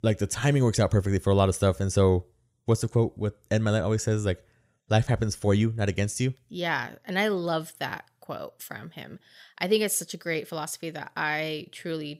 like the timing works out perfectly for a lot of stuff. And so what's the quote with Ed Milet always says, is like, life happens for you, not against you. Yeah. And I love that quote from him. I think it's such a great philosophy that I truly